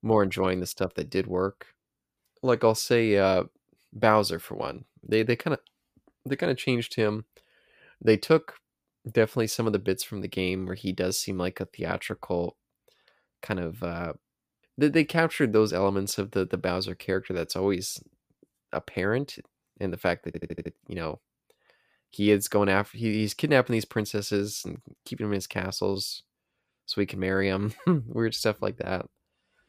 more enjoying the stuff that did work like i'll say uh bowser for one they they kind of they kind of changed him. They took definitely some of the bits from the game where he does seem like a theatrical kind of. Uh, they, they captured those elements of the the Bowser character that's always apparent, and the fact that you know he is going after he, he's kidnapping these princesses and keeping them in his castles so he can marry them. Weird stuff like that.